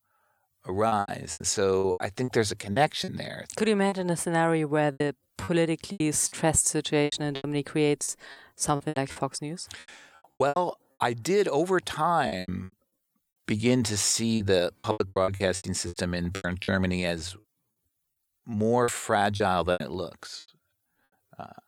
arise. And so I think there's a connection there. Could you imagine a scenario where the politically stressed situation in Germany creates something like Fox News? Well, I did over time begin to see the public broadcasting system in Germany as more fragile than it looks.